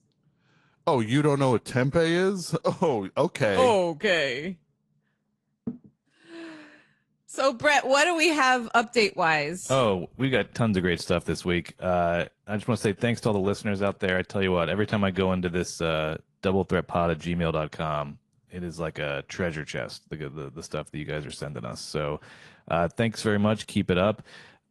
oh you don't know what tempeh is oh okay okay so brett what do we have update wise oh we got tons of great stuff this week uh i just want to say thanks to all the listeners out there i tell you what every time i go into this uh double threat at gmail.com it is like a treasure chest, the, the the stuff that you guys are sending us. So, uh, thanks very much. Keep it up.